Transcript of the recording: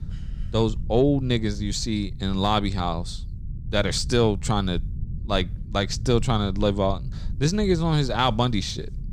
those old niggas you see in lobby house. That are still trying to like like still trying to live on. this nigga's on his Al Bundy shit.